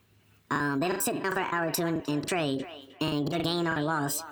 Um, they don't sit down for an hour or two and, and trade and get a gain or a loss